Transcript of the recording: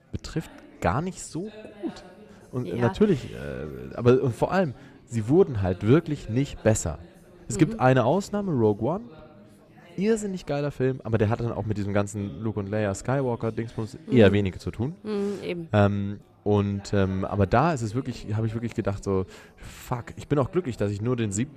betrifft, gar nicht so gut. Und ja. natürlich, äh, aber und vor allem, sie wurden halt wirklich nicht besser. Es gibt mhm. eine Ausnahme, Rogue One, irrsinnig geiler Film, aber der hat dann auch mit diesem ganzen Look und Leia, Skywalker, Dingsbums, mhm. eher wenige zu tun. Mhm, eben. Ähm, und ähm, aber da ist es wirklich, habe ich wirklich gedacht, so, fuck, ich bin auch glücklich, dass ich nur den